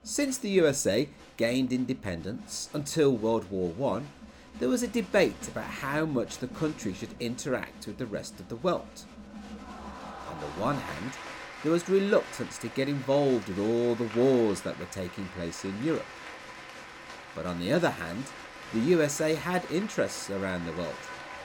Since the USA gained independence until World War 1, there was a debate about how much the country should interact with the rest of the world. On the one hand, there was reluctance to get involved with all the wars that were taking place in Europe. But on the other hand, the USA had interests around the world,